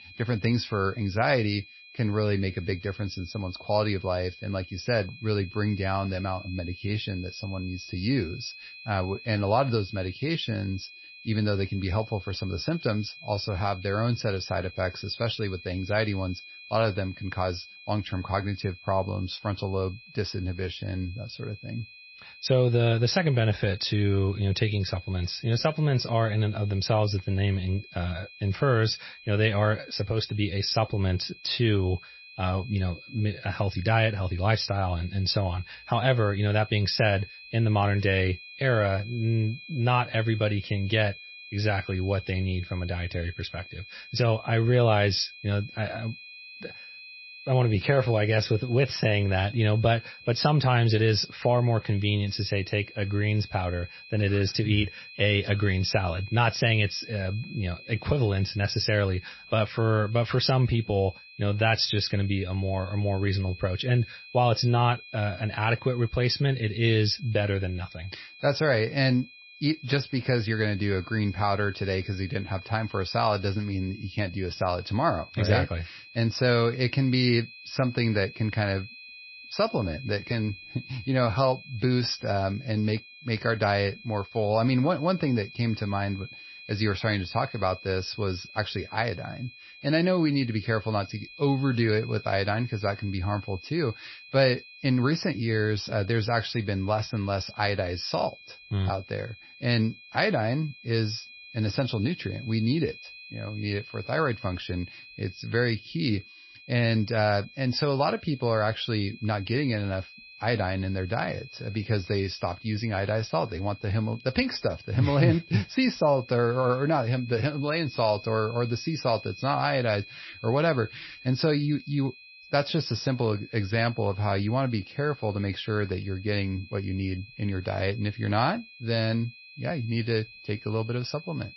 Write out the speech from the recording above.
different things for anxiety can really make a big difference in someone's quality of life and like you said really bring down the amount of medication that someone needs to use uh, and a lot of those medications even though they can be helpful for some of the symptoms, also have their own set of side effects, especially with the anxiety ones. A lot of them can cause long-term cognitive problems, frontal lobe disinhibition, that sort of thing. So the, the second benefit to you know, taking supplements, you know, supplements are in and of themselves, as the name in, uh, infers, you know, they are supposed to be a supplement to uh, you know, a healthy diet, healthy lifestyle, and, and so on. However, you know, that being said, in the modern day, Era, n- not everybody can get exactly what they need from a dietary perspective. So I realize, you know, I. I th- I want to be careful, I guess, with, with saying that, you know, but, but sometimes it is far more convenient to say, take a greens powder than it is to eat a, a green salad. Not saying it's, uh, you know, equivalent necessarily, but for, but for some people, you know, that's just going to be a more or more reasonable approach. And while it's not uh, an adequate replacement, it is better than nothing. That's right. And just because you're going to do a green powder today because you didn't have time for a salad doesn't mean you can't do a salad tomorrow. Right? Exactly. And so it can be something that can kind of supplement, that can, you know, help boost um, and make. Make our diet more full. I mean, one, one thing that came to mind as you were starting to talk about this was actually iodine. And I know we need to be careful not to overdo it with iodine because that can be harmful too. But in recent years, uh, there's actually been less and less iodized salt mm. out there. And iodine is an essential nutrient. We need it. You know, we need it for thyroid function. It's very key. And uh, and so a lot of people are actually not getting it enough iodine in their diet because they stopped using iodized salt they want the Himal- the pink stuff the himalayan sea salt or, or, or not the himalayan salt or, or the sea salt that's not iodized or whatever and so you you that's just a simple example of how you want to be careful to make sure that you're getting what you need in your diet and if you're not then yeah, you need to take a little bit of a supplement.